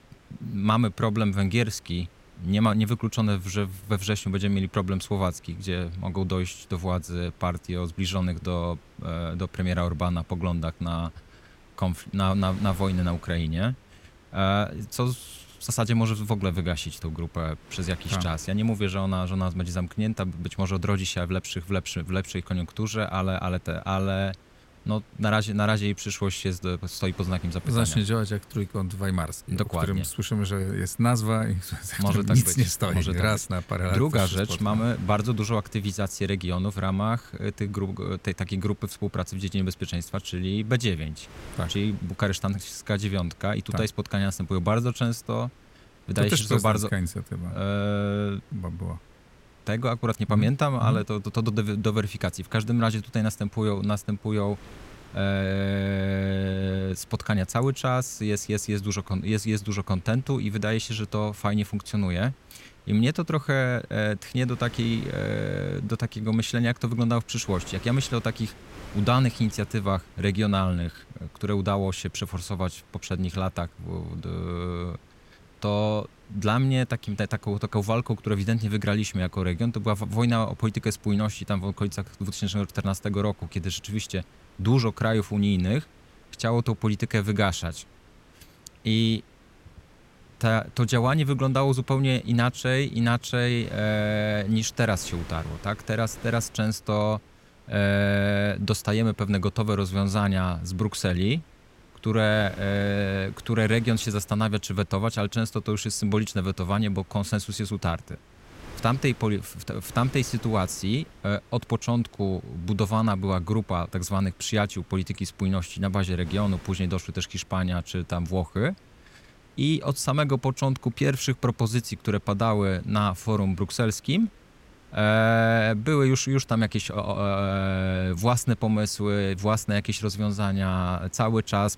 mamy problem węgierski, nie ma niewykluczone, że we wrześniu będziemy mieli problem słowacki, gdzie mogą dojść do władzy partii o zbliżonych do, do premiera Orbana poglądach na, konfl- na, na, na wojny na Ukrainie. E, co? Z, w zasadzie może w ogóle wygasić tą grupę przez jakiś tak. czas. Ja nie mówię, że ona, że ona będzie zamknięta, być może odrodzi się w, lepszych, w, lepszy, w lepszej koniunkturze, ale, ale te, ale no, na, razie, na razie jej przyszłość jest, stoi pod znakiem zapytania. Zacznie działać jak trójkąt weimarski, w którym słyszymy, że jest nazwa, i że tak będzie. Może może teraz tak na Druga rzecz, mamy bardzo dużą aktywizację regionu w ramach tych grup, tej takiej grupy współpracy w dziedzinie bezpieczeństwa, czyli B9. Tak. Czyli Bukaresztanowi, dziewiątka. 9 i tutaj tak. spotkania następują bardzo często. Wydaje to się, też że to bardzo. Chyba. E... Chyba było. Tego akurat nie hmm. pamiętam, hmm. ale to, to, to do, do weryfikacji. W każdym razie tutaj następują, następują e... spotkania cały czas, jest, jest, jest dużo kontentu kon... jest, jest i wydaje się, że to fajnie funkcjonuje. I mnie to trochę tchnie do, takiej, do takiego myślenia, jak to wyglądało w przyszłości. Jak ja myślę o takich udanych inicjatywach regionalnych, które udało się przeforsować w poprzednich latach, to dla mnie takim, taką, taką walką, którą ewidentnie wygraliśmy jako region, to była wojna o politykę spójności tam w okolicach 2014 roku, kiedy rzeczywiście dużo krajów unijnych chciało tą politykę wygaszać. I ta, to działanie wyglądało zupełnie inaczej, inaczej e, niż teraz się utarło. Tak? Teraz, teraz często... Dostajemy pewne gotowe rozwiązania z Brukseli, które, które region się zastanawia, czy wetować, ale często to już jest symboliczne wetowanie, bo konsensus jest utarty. W tamtej, w tamtej sytuacji od początku budowana była grupa tzw. przyjaciół polityki spójności na bazie regionu, później doszły też Hiszpania czy tam Włochy, i od samego początku pierwszych propozycji, które padały na forum brukselskim. Były już, już tam jakieś własne pomysły, własne jakieś rozwiązania. Cały czas